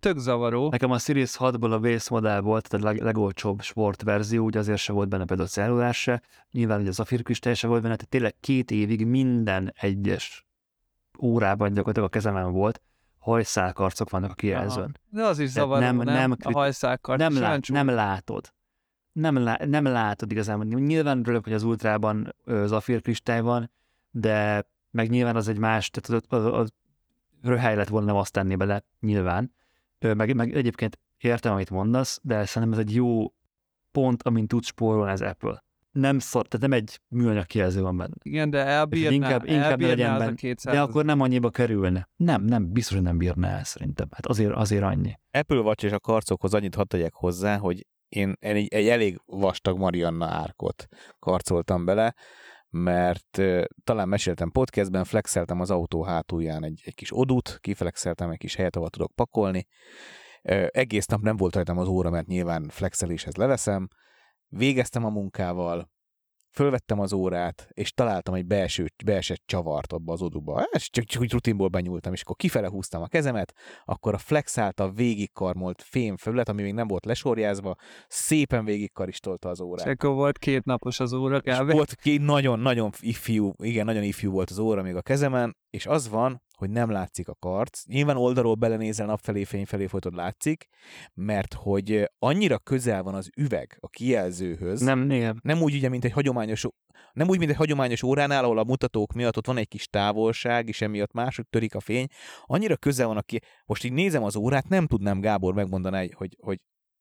tök zavaró. Nekem a Sirius 6-ból a modell volt, tehát a legolcsóbb sportverzió, úgy azért se volt benne például a se, Nyilván, hogy az afirpistaje se volt benne, tehát tényleg két évig minden egyes órában gyakorlatilag a kezemben volt hajszálkarcok vannak a kijelzőn. Aha. De az is tehát zavaró, nem, nem, nem, a hajszálkarcok nem, lát, nem látod. Nem, lá, nem látod igazán. Nyilván drögök, hogy az Ultrában az van de meg nyilván az egy más, tehát az röhely lett volna nem azt tenni bele, nyilván. Meg, meg egyébként értem, amit mondasz, de szerintem ez egy jó pont, amin tud spórolni az Apple. Nem szor, tehát nem egy jelző van benne. Igen, de elbírná az a 200. De akkor nem annyiba kerülne. Nem, nem, biztos, hogy nem bírná el szerintem. Hát azért, azért annyi. Apple watch és a karcokhoz annyit hadd tegyek hozzá, hogy én egy, egy elég vastag Marianna árkot karcoltam bele, mert e, talán meséltem podcastben, flexeltem az autó hátulján egy, egy kis odut, kiflexeltem egy kis helyet, ahol tudok pakolni. E, egész nap nem volt rajtam az óra, mert nyilván flexeléshez leveszem. Végeztem a munkával, fölvettem az órát, és találtam egy belső, beesett csavart abba az oduba. És csak, csak, úgy rutinból benyúltam, és akkor kifele húztam a kezemet, akkor a flexált a végigkarmolt fém fölület, ami még nem volt lesorjázva, szépen végigkar az órát. És volt két napos az óra. És volt nagyon-nagyon ifjú, igen, nagyon ifjú volt az óra még a kezemen, és az van, hogy nem látszik a karc. Nyilván oldalról belenézel, nap felé, fény felé folytod látszik, mert hogy annyira közel van az üveg a kijelzőhöz. Nem, nem úgy, ugye, mint egy hagyományos, nem úgy, mint egy hagyományos óránál, ahol a mutatók miatt ott van egy kis távolság, és emiatt mások törik a fény. Annyira közel van, aki. Most így nézem az órát, nem tudnám Gábor megmondani, hogy, hogy,